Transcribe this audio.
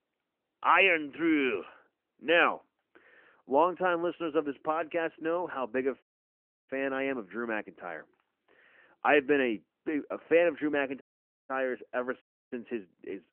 Iron Drew. Now, longtime listeners of this podcast know how big a fan I am of Drew McIntyre. I have been a big a fan of Drew McIntyre's ever since his, his